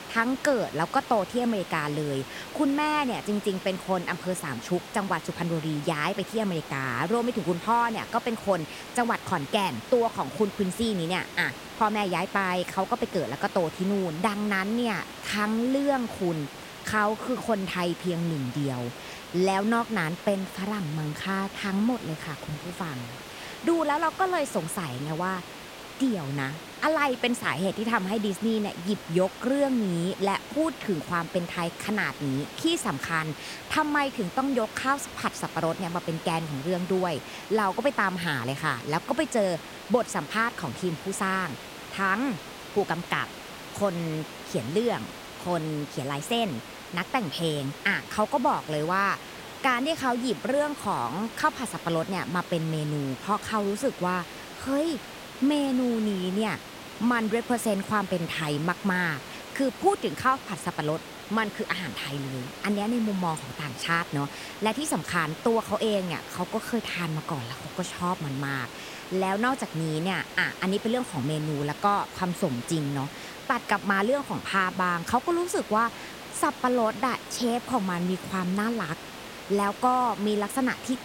่ทั้งเกิดแล้วก็โตที่อเมริกาเลยคุณแม่เนี่ยจริงๆเป็นคนอำเภอสามชุกจังหวัดสุพรรณบุรีย้ายไปที่อเมริการวมไปถึงคุณพ่อเนี่ยก็เป็นคนจังหวัดขอนแก่นตัวของคุณควินซี่นี้เนี่ยอ่ะพ่อแม่ย้ายไปเขาก็ไปเกิดแล้วก็โตที่นู่นดังนั้นเนี ่ยทั้งเรื่องคุณเขาคือคนไทยเพียงหนึ่งเดียวแล้วนอกนั้นเป็นฝรั่งมังค่าทั้งหมดเลยค่ะคุณผู้ฟังดูแล้วเราก็เลยสงสัยไงว่าเดี่ยวนะอะไรเป็นสาเหตุที่ทำให้ดิสนีย์เนี่ยหยิบยกเรื่องนี้และพูดถึงความเป็นไทยขนาดนี้ที่สำคัญทำไมถึงต้องยกข้าวสบผัดสับปะรดเนี่ยมาเป็นแกนของเรื่องด้วยเราก็ไปตามหาเลยค่ะแล้วก็ไปเจอบทสัมภาษณ์ของทีมผู้สร้างทั้งผู้กำกับคนเขียนเรื่องคนเขียนลายเส้นนักแต่งเพลงอ่ะเขาก็บอกเลยว่าการที่เขาหยิบเรื่องของข้าวผัดสับปะรดเนี่ยมาเป็นเมนูเพราะเขารู้สึกว่าเฮ้ยเมนูนี้เนี่ยมันรเพร์เซน์ความเป็นไทยมากๆคือพูดถึงข้าวผัดสับปะรดมันคืออาหารไทยเลยอันนี้ในมุมมองของต่างชาติเนาะและที่สําคัญตัวเขาเองเนี่ยเขาก็เคยทานมาก่อนแล้วเขาก็ชอบมันมากแล้วนอกจากนี้เนี่ยอ่ะอันนี้เป็นเรื่องของเมนูแล้วก็ความสมจริงเนาะตัดกลับมาเรื่องของพาบางเขาก็รู้สึกว่าสับประรดดเชฟของมันมีความน่ารักแล้วก็มีลักษณะที